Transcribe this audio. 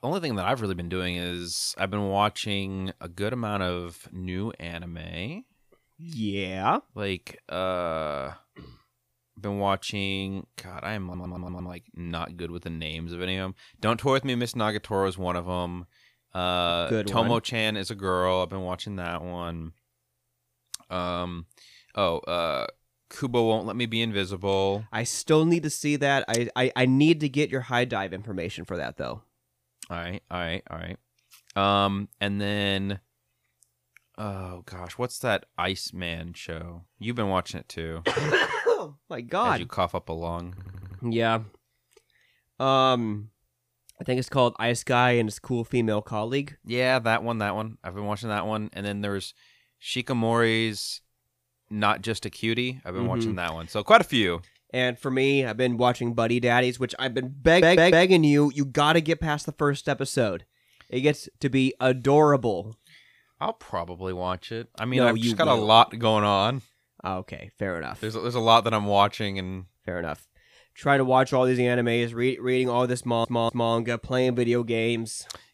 only thing that I've really been doing is I've been watching a good amount of new anime. Yeah, like uh been watching. God, I am like not good with the names of any of them. Don't toy with me, Miss Nagatoro is one of them. Uh, Tomo Chan is a girl. I've been watching that one. Um, oh, uh, Kubo won't let me be invisible. I still need to see that. I, I, I need to get your high dive information for that though. All right, all right, all right. Um and then Oh gosh, what's that Iceman show? You've been watching it too? oh my god. As you cough up a lung. Yeah. Um I think it's called Ice Guy and his cool female colleague. Yeah, that one, that one. I've been watching that one and then there's Shikamori's Not Just a Cutie. I've been mm-hmm. watching that one. So quite a few. And for me, I've been watching Buddy Daddies, which I've been begging you, you got to get past the first episode. It gets to be adorable. I'll probably watch it. I mean, no, I've just go. got a lot going on. Okay, fair enough. There's a, there's a lot that I'm watching and fair enough. Trying to watch all these animes, re- reading all this manga, playing video games.